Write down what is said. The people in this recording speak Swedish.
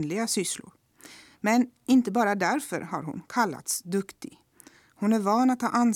sysslor. Men inte bara därför har hon kallats duktig. Hon är van att ta